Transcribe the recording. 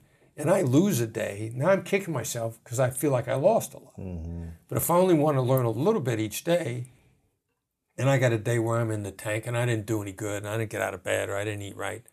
and i lose a day now i'm kicking myself because i feel like i lost a lot mm-hmm. but if i only want to learn a little bit each day and i got a day where i'm in the tank and i didn't do any good and i didn't get out of bed or i didn't eat right